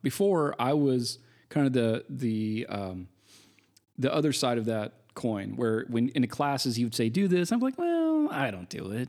before i was kind of the the um the other side of that coin, where when in the classes you would say do this, I'm like, well, I don't do